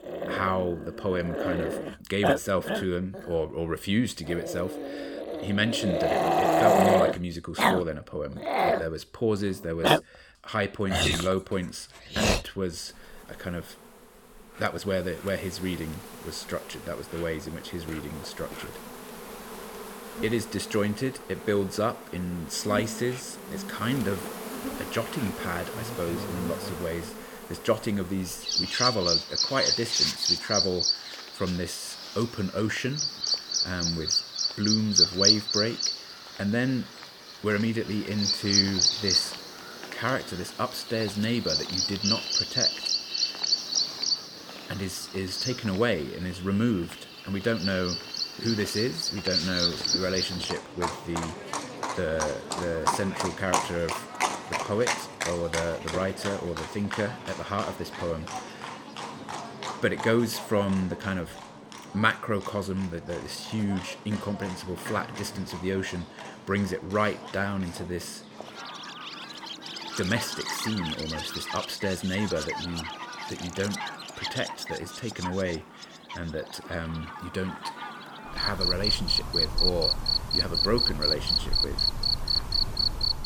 how the poem kind of gave itself to him or or refused to give itself he mentioned that it it felt more like a musical score than a poem that there was pauses there was high points and low points and it was a kind of that was where the, where his reading was structured. That was the ways in which his reading was structured. It is disjointed. It builds up in slices. It's kind of a jotting pad, I suppose, in lots of ways. This jotting of these, we travel a, a quite a distance. We travel from this open ocean um, with blooms of wave break, and then we're immediately into this character, this upstairs neighbor that you did not protect. And is is taken away and is removed, and we don't know who this is. We don't know the relationship with the the the central character of the poet or the the writer or the thinker at the heart of this poem. But it goes from the kind of macrocosm, that, that this huge, incomprehensible, flat distance of the ocean, brings it right down into this domestic scene, almost this upstairs neighbor that you that you don't. Protect that is taken away and that um, you don't have a relationship with, or you have a broken relationship with.